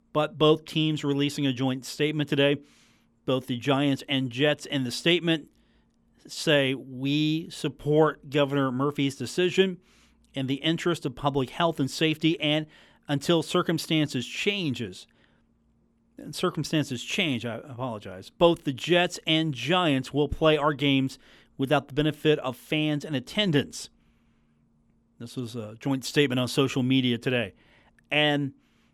but both teams releasing a joint statement today both the giants and jets in the statement say we support governor murphy's decision in the interest of public health and safety and until circumstances changes and circumstances change i apologize both the jets and giants will play our games without the benefit of fans and attendance this was a joint statement on social media today and